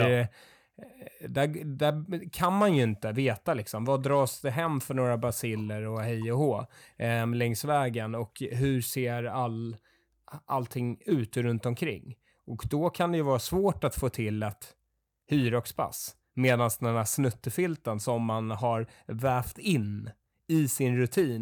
ja. Där, där kan man ju inte veta, liksom, vad dras det hem för några basiller och hej och hå eh, längs vägen. Och hur ser all, allting ut runt omkring. Och då kan det ju vara svårt att få till ett hyroxpass. Medan den här snuttefilten som man har vävt in i sin